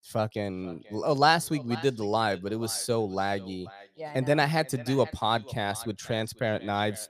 fucking oh, last week we did the live, but it was so laggy. Yeah, and know. then I had to do a podcast with transparent knives